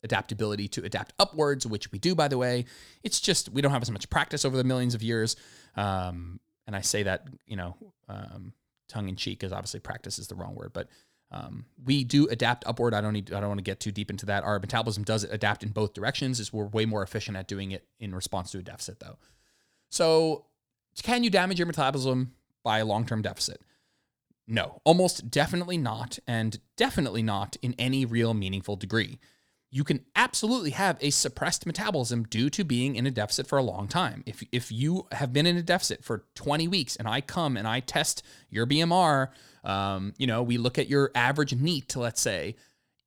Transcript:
adaptability to adapt upwards, which we do, by the way. It's just we don't have as much practice over the millions of years, um, and I say that you know, um, tongue in cheek, because obviously practice is the wrong word. But um, we do adapt upward. I don't need, I don't want to get too deep into that. Our metabolism does adapt in both directions. Is we're way more efficient at doing it in response to a deficit, though. So, can you damage your metabolism by a long-term deficit? No, almost definitely not, and definitely not in any real meaningful degree. You can absolutely have a suppressed metabolism due to being in a deficit for a long time. If, if you have been in a deficit for 20 weeks, and I come and I test your BMR, um, you know, we look at your average meat, let's say,